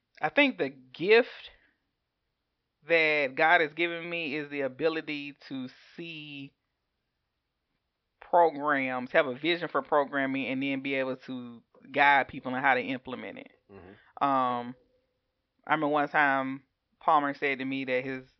I think the gift that God has given me is the ability to see programs, have a vision for programming, and then be able to guide people on how to implement it. Mm-hmm. Um I remember one time. Palmer said to me that his,